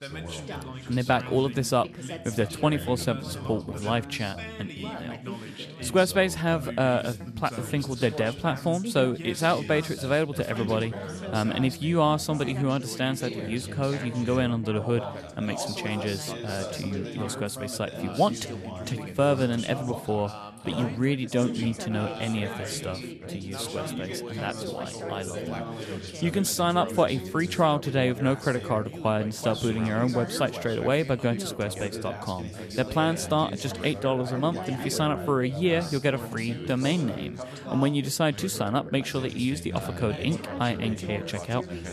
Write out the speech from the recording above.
And they back all of this up with their 24 7 support with live chat and email squarespace have a, plat- a thing called their dev platform so it's out of beta it's available to everybody um, and if you are somebody who understands how to use code you can go in under the hood and make some changes uh, to you- your squarespace site if you want and take it further than ever before but you really don't need to know any of this stuff to use squarespace and that's why i love them you can sign up for a free trial today with no credit card required and start booting your own website straight away by going to squarespace.com. Their plans start at just $8 a month, and if you sign up for a year, you'll get a free domain name. And when you decide to sign up, make sure that you use the offer code INK, I N K, at checkout.